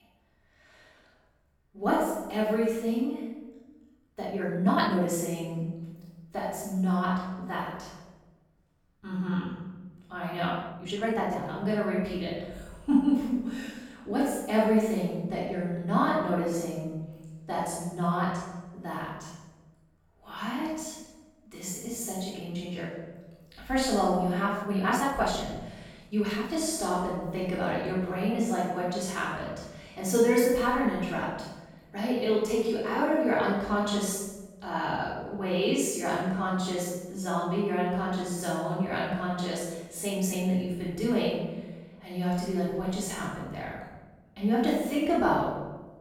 What's everything that you're not noticing that's not that? Mm hmm. I know. You should write that down. I'm going to repeat it. What's everything that you're not noticing that's not that? What? This is such a game changer. First of all, when you have when you ask that question, you have to stop and think about it. Your brain is like, "What just happened?" And so there's the pattern interrupt, right? It'll take you out of your unconscious uh, ways, your unconscious zombie, your unconscious zone, your unconscious same, same that you've been doing. And you have to be like, what just happened there? And you have to think about